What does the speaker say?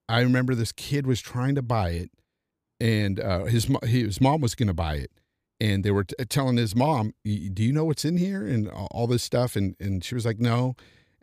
I remember this kid was trying to buy it and uh his his mom was gonna buy it and they were t- telling his mom y- do you know what's in here and all this stuff and and she was like no